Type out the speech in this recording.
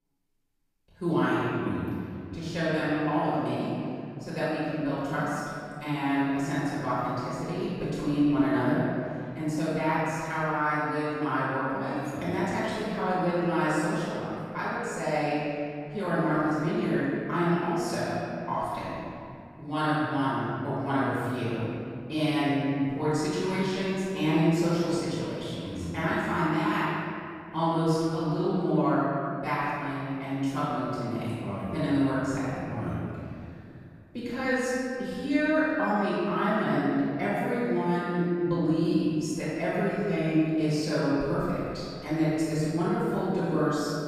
who I am, mm-hmm. to show them all of me. So that we can build trust and a sense of authenticity between one another, and so that's how I live my work life, mm-hmm. and that's actually how I live my social life. I would say, here in Martha's Vineyard, I am also often one of one or one of a few in board situations and in social situations, mm-hmm. and I find that almost a little more baffling and troubling to me Why? than in the work setting. Why? Because here on the island, everyone believes that everything is so perfect and that it's this wonderful, diverse